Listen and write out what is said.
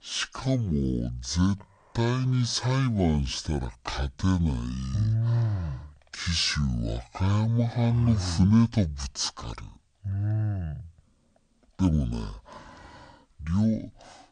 しかも絶対に裁判したら勝てない、うん、紀州和歌山藩の船とぶつかる、はいうん、でもね